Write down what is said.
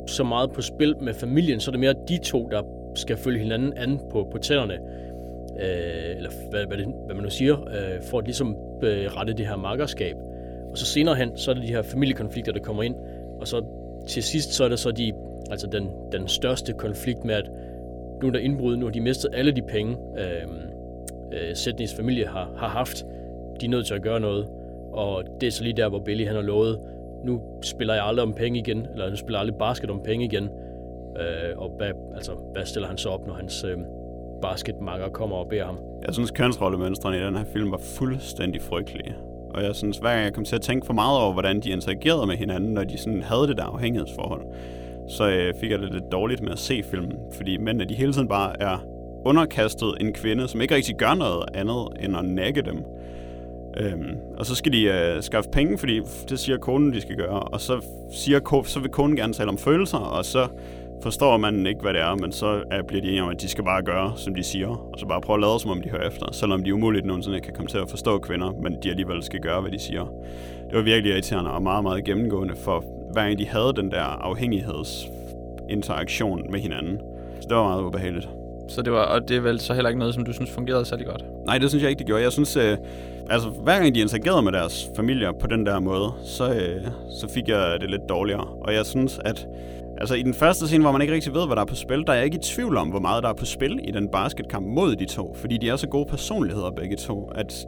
så meget på spil med familien, så er det mere de to, der skal følge hinanden an på, på tænderne, øh, eller hvad, hvad, det, hvad, man nu siger, øh, for at ligesom rette det her makkerskab. Og så senere hen, så er det de her familiekonflikter, der kommer ind, og så til sidst, så er det så de, altså den, den største konflikt med, at nu er der indbrud, nu har de mistet alle de penge, øh, øh, Sydney's familie har, har haft. De er nødt til at gøre noget, og det er så lige der, hvor Billy han har lovet. Nu spiller jeg aldrig om penge igen, eller nu spiller jeg aldrig basket om penge igen. Øh, og hvad, altså, hvad stiller han så op, når hans øh, basketmarker kommer og beder ham? Jeg synes, kønsrollemønstrene i den her film var fuldstændig frygtelige. Og jeg synes, hver gang jeg kom til at tænke for meget over, hvordan de interagerede med hinanden, når de sådan havde det der afhængighedsforhold, så øh, fik jeg det lidt dårligt med at se filmen, fordi mændene de hele tiden bare er underkastet en kvinde, som ikke rigtig gør noget andet end at nække dem. Øhm, og så skal de øh, skaffe penge, fordi det siger konen, de skal gøre, og så, siger ko- så vil konen gerne tale om følelser, og så forstår manden ikke, hvad det er, men så er, bliver de enige om, at de skal bare gøre, som de siger, og så bare prøve at lade det, som om de hører efter, selvom de umuligt nogensinde kan komme til at forstå kvinder, men de alligevel skal gøre, hvad de siger det var virkelig irriterende og meget, meget gennemgående for hver en, de havde den der afhængighedsinteraktion med hinanden. Så det var meget ubehageligt. Så det var, og det er vel så heller ikke noget, som du synes fungerede særlig godt? Nej, det synes jeg ikke, det gjorde. Jeg synes, øh, altså, hver gang de interagerede med deres familier på den der måde, så, øh, så fik jeg det lidt dårligere. Og jeg synes, at Altså i den første scene, hvor man ikke rigtig ved, hvad der er på spil, der er jeg ikke i tvivl om, hvor meget der er på spil i den basketkamp mod de to, fordi de er så gode personligheder begge to, at